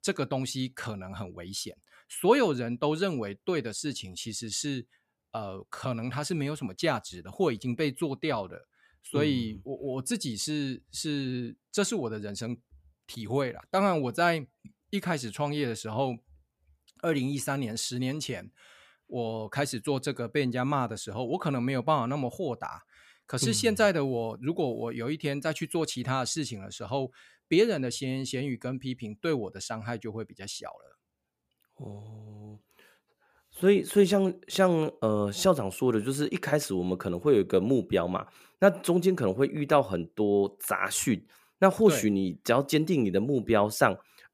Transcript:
这个东西可能很危险。所有人都认为对的事情，其实是呃，可能它是没有什么价值的，或已经被做掉的。所以我，我我自己是是，这是我的人生体会了。当然，我在一开始创业的时候，二零一三年十年前，我开始做这个被人家骂的时候，我可能没有办法那么豁达。可是现在的我、嗯，如果我有一天再去做其他的事情的时候，别人的闲言闲语跟批评对我的伤害就会比较小了。哦，所以，所以像像呃校长说的，就是一开始我们可能会有一个目标嘛，那中间可能会遇到很多杂讯，那或许你只要坚定你的目标上